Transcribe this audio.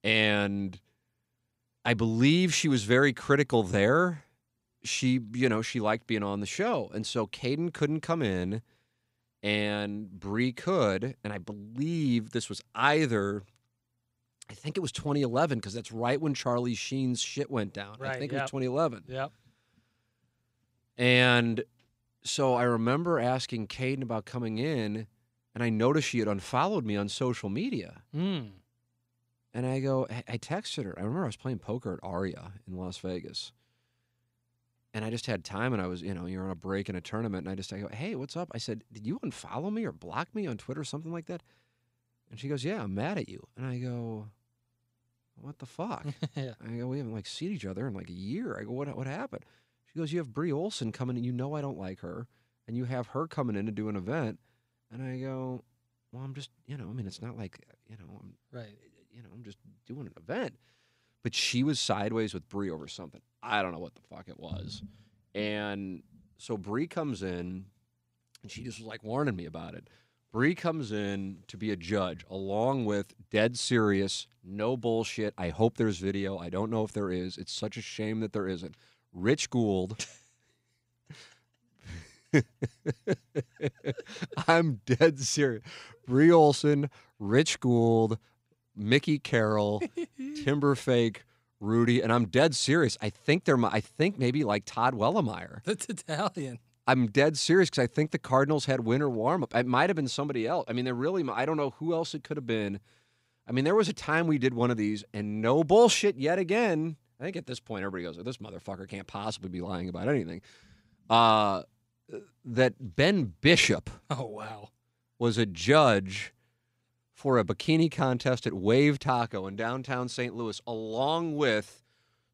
And. I believe she was very critical there. She, you know, she liked being on the show. And so Caden couldn't come in and Bree could, and I believe this was either I think it was 2011 because that's right when Charlie Sheen's shit went down. Right, I think it yep. was 2011. Yep. And so I remember asking Caden about coming in and I noticed she had unfollowed me on social media. Mm. And I go, I texted her. I remember I was playing poker at Aria in Las Vegas. And I just had time and I was, you know, you're on a break in a tournament. And I just, I go, hey, what's up? I said, did you unfollow me or block me on Twitter or something like that? And she goes, yeah, I'm mad at you. And I go, what the fuck? I go, we haven't like seen each other in like a year. I go, what what happened? She goes, you have Brie Olsen coming and you know I don't like her. And you have her coming in to do an event. And I go, well, I'm just, you know, I mean, it's not like, you know, I'm. Right. I'm just doing an event. But she was sideways with Bree over something. I don't know what the fuck it was. And so Brie comes in and she just was like warning me about it. Brie comes in to be a judge, along with dead serious, no bullshit. I hope there's video. I don't know if there is. It's such a shame that there isn't. Rich Gould. I'm dead serious. Bree Olson, Rich Gould. Mickey Carroll, Timberfake, Rudy, and I'm dead serious. I think they're I think maybe like Todd Wellemeyer. That's Italian. I'm dead serious cuz I think the Cardinals had winter warm-up. It might have been somebody else. I mean, there really I don't know who else it could have been. I mean, there was a time we did one of these and no bullshit yet again. I think at this point everybody goes, oh, this motherfucker can't possibly be lying about anything. Uh that Ben Bishop, oh wow, was a judge. For a bikini contest at Wave Taco in downtown St. Louis, along with